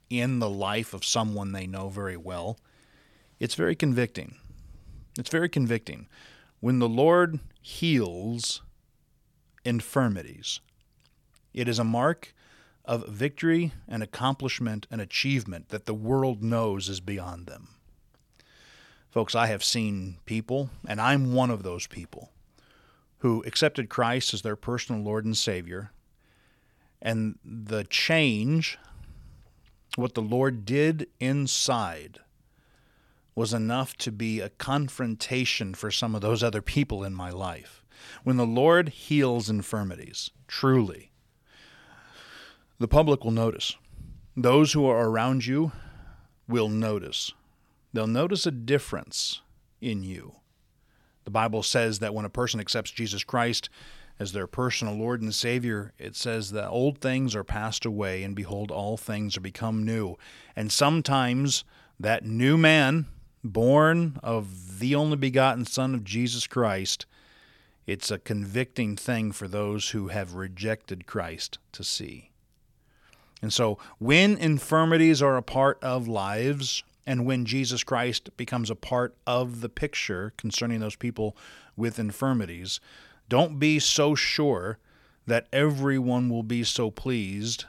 in the life of someone they know very well, it's very convicting. It's very convicting. When the Lord heals infirmities, it is a mark of victory and accomplishment and achievement that the world knows is beyond them. Folks, I have seen people, and I'm one of those people, who accepted Christ as their personal Lord and Savior, and the change, what the Lord did inside, was enough to be a confrontation for some of those other people in my life. When the Lord heals infirmities, truly, the public will notice. Those who are around you will notice. They'll notice a difference in you. The Bible says that when a person accepts Jesus Christ as their personal Lord and Savior, it says that old things are passed away, and behold, all things are become new. And sometimes that new man, Born of the only begotten Son of Jesus Christ, it's a convicting thing for those who have rejected Christ to see. And so, when infirmities are a part of lives, and when Jesus Christ becomes a part of the picture concerning those people with infirmities, don't be so sure that everyone will be so pleased